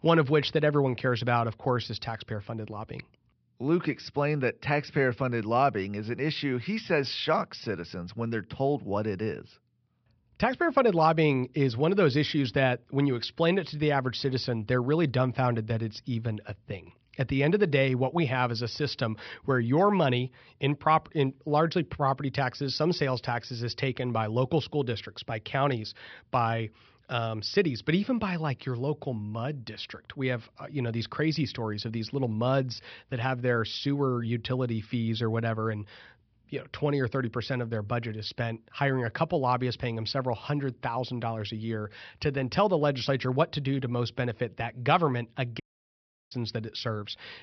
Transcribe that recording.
One of which, that everyone cares about, of course, is taxpayer funded lobbying. Luke explained that taxpayer funded lobbying is an issue he says shocks citizens when they're told what it is. Taxpayer funded lobbying is one of those issues that, when you explain it to the average citizen, they're really dumbfounded that it's even a thing. At the end of the day, what we have is a system where your money in, prop, in largely property taxes, some sales taxes is taken by local school districts by counties, by um, cities, but even by like your local mud district. We have uh, you know these crazy stories of these little muds that have their sewer utility fees or whatever and You know, 20 or 30 percent of their budget is spent, hiring a couple lobbyists, paying them several hundred thousand dollars a year to then tell the legislature what to do to most benefit that government against citizens that it serves.